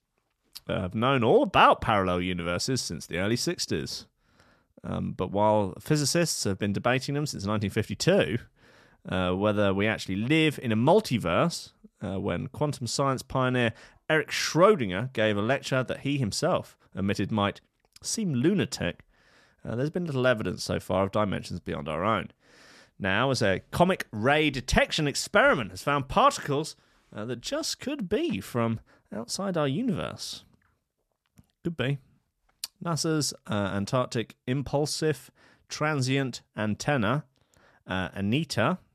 have known all about parallel universes since the early 60s. Um, but while physicists have been debating them since 1952, uh, whether we actually live in a multiverse, uh, when quantum science pioneer Eric Schrödinger gave a lecture that he himself admitted might seem lunatic, uh, there's been little evidence so far of dimensions beyond our own. Now, as a comic ray detection experiment has found particles uh, that just could be from outside our universe, could be. NASA's uh, Antarctic Impulsive Transient Antenna, uh, ANITA,